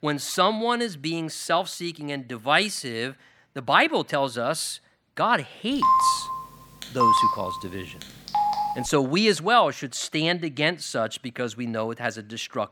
When someone is being self seeking and divisive, the Bible tells us God hates those who cause division. And so we as well should stand against such because we know it has a